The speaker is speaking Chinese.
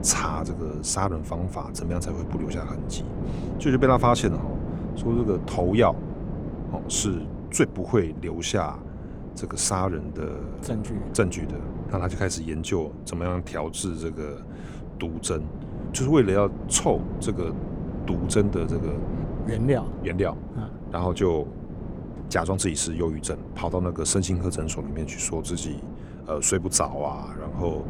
查这个杀人方法，怎么样才会不留下痕迹，就就被她发现了哈、哦，说这个投药，哦，是最不会留下这个杀人的证据的证据的，那她就开始研究怎么样调制这个毒针。就是为了要凑这个毒针的这个原料，原料啊，然后就假装自己是忧郁症，跑到那个身心科诊所里面去说自己呃睡不着啊，然后